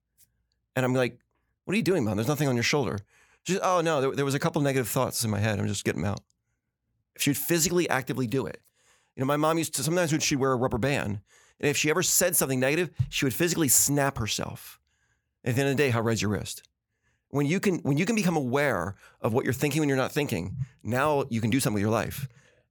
And I'm like, what are you doing, mom? There's nothing on your shoulder. She's, oh no, there, there was a couple of negative thoughts in my head. I'm just getting them out. she'd physically actively do it, you know, my mom used to sometimes she'd wear a rubber band. And if she ever said something negative, she would physically snap herself. At the end of the day, how red's your wrist? When you, can, when you can become aware of what you're thinking when you're not thinking, now you can do something with your life.